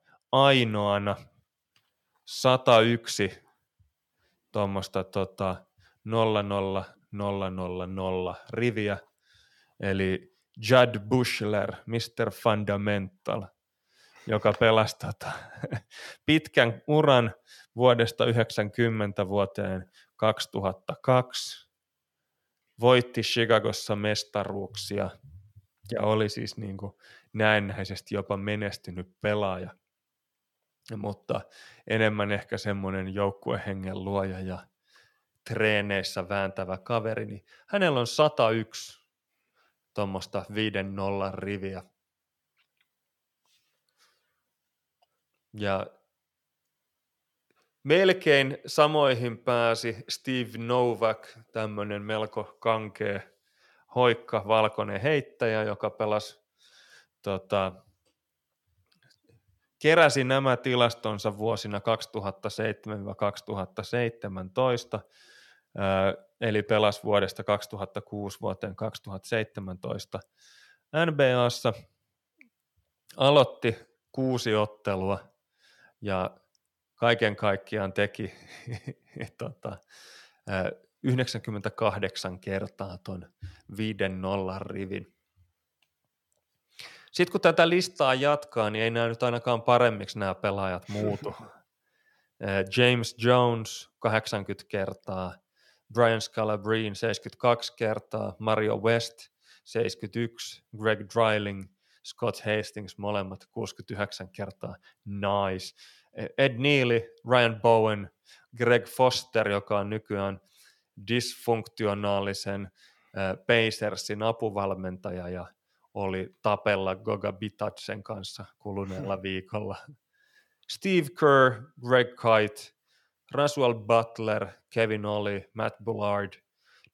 ainoana 101 tota 000 tota, 00000 riviä, eli Judd Bushler, Mr. Fundamental, joka pelasi pitkän uran vuodesta 90 vuoteen 2002. Voitti Chicagossa mestaruuksia ja oli siis niin kuin näennäisesti jopa menestynyt pelaaja. Mutta enemmän ehkä semmoinen joukkuehengen luoja ja treeneissä vääntävä kaveri. Hänellä on 101 tuommoista 5-0 riviä. Ja melkein samoihin pääsi Steve Novak, tämmöinen melko kankee hoikka valkoinen heittäjä, joka pelasi, tota, keräsi nämä tilastonsa vuosina 2007-2017. Eli pelasi vuodesta 2006 vuoteen 2017 NBAssa. Aloitti kuusi ottelua ja kaiken kaikkiaan teki tutta, 98 kertaa tuon viiden 0 rivin. Sitten kun tätä listaa jatkaa, niin ei näy nyt ainakaan paremmiksi nämä pelaajat muutu. James Jones 80 kertaa, Brian Scalabrine 72 kertaa, Mario West 71, Greg Dryling Scott Hastings molemmat 69 kertaa, nice. Ed Neely, Ryan Bowen, Greg Foster, joka on nykyään disfunktionaalisen äh, Pacersin apuvalmentaja ja oli tapella Goga Bitatsen kanssa kuluneella mm. viikolla. Steve Kerr, Greg Kite, Russell Butler, Kevin Oli, Matt Bullard,